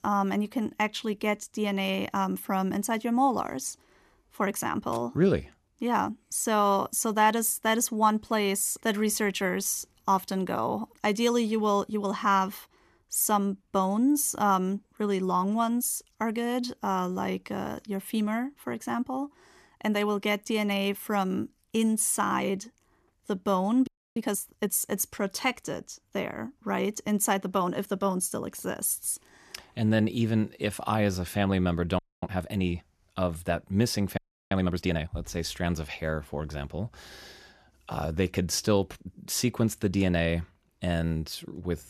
um, and you can actually get DNA um, from inside your molars, for example. Really? Yeah. So so that is that is one place that researchers often go. Ideally, you will you will have. Some bones, um, really long ones are good, uh, like uh, your femur, for example, and they will get DNA from inside the bone because it's it's protected there, right? Inside the bone, if the bone still exists. And then even if I as a family member don't have any of that missing family member's DNA, let's say strands of hair, for example, uh, they could still p- sequence the DNA. And with